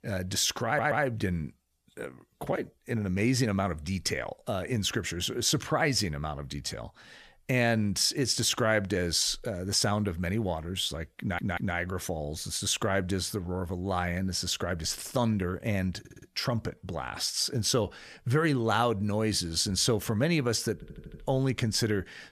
described in uh, quite in an amazing amount of detail uh, in scriptures so a surprising amount of detail and it's described as uh, the sound of many waters, like Niagara Falls. It's described as the roar of a lion. It's described as thunder and trumpet blasts. And so, very loud noises. And so, for many of us that only consider